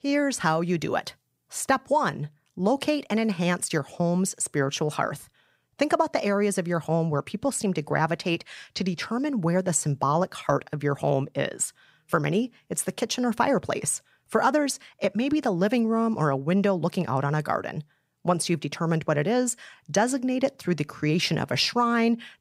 Here's how you do it Step one, locate and enhance your home's spiritual hearth. Think about the areas of your home where people seem to gravitate to determine where the symbolic heart of your home is. For many, it's the kitchen or fireplace. For others, it may be the living room or a window looking out on a garden. Once you've determined what it is, designate it through the creation of a shrine,